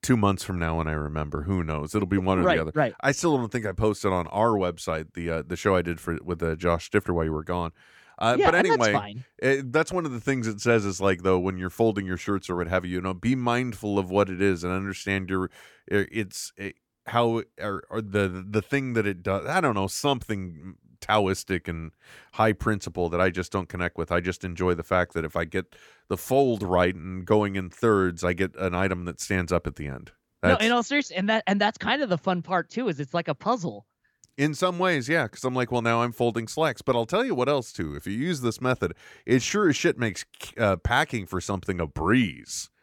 two months from now when I remember, who knows? It'll be one or the right, other. Right, I still don't think I posted on our website the uh, the show I did for with uh, Josh Stifter while you were gone. Uh, yeah, but anyway, that's, fine. It, that's one of the things it says is like, though, when you're folding your shirts or what have you, you know, be mindful of what it is and understand your, it's, it, how or, or the the thing that it does I don't know something taoistic and high principle that I just don't connect with. I just enjoy the fact that if I get the fold right and going in thirds, I get an item that stands up at the end. No, in all serious, and that and that's kind of the fun part too is it's like a puzzle. In some ways, yeah, cuz I'm like, well, now I'm folding slacks, but I'll tell you what else too. If you use this method, it sure as shit makes uh, packing for something a breeze.